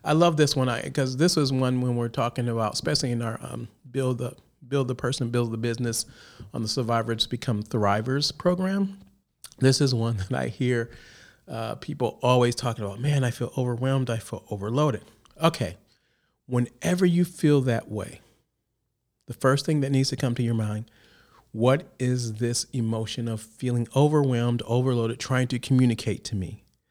i love this one i because this is one when we're talking about especially in our um build the build the person build the business on the survivors become thrivers program this is one that i hear uh people always talking about man i feel overwhelmed i feel overloaded okay Whenever you feel that way, the first thing that needs to come to your mind: what is this emotion of feeling overwhelmed, overloaded, trying to communicate to me?